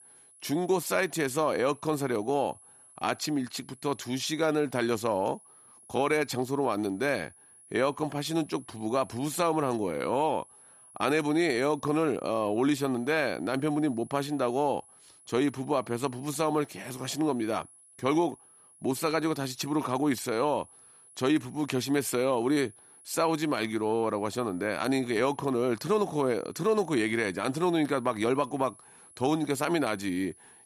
중고 사이트에서 에어컨 사려고 아침 일찍부터 2 시간을 달려서 거래 장소로 왔는데 에어컨 파시는 쪽 부부가 부부싸움을 한 거예요. 아내분이 에어컨을 어, 올리셨는데 남편분이 못 파신다고 저희 부부 앞에서 부부싸움을 계속하시는 겁니다. 결국 못 사가지고 다시 집으로 가고 있어요. 저희 부부 결심했어요 우리 싸우지 말기로라고 하셨는데 아니 그 에어컨을 틀어놓고 애, 틀어놓고 얘기를 해야지 안 틀어놓으니까 막 열받고 막 더우니까 쌈이 나지